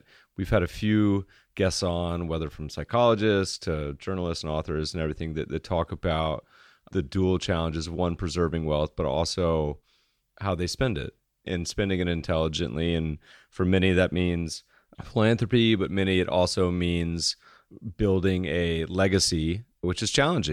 we've had a few guests on, whether from psychologists to journalists and authors and everything that, that talk about the dual challenges of one preserving wealth, but also how they spend it and spending it intelligently. And for many that means Philanthropy, but many it also means building a legacy, which is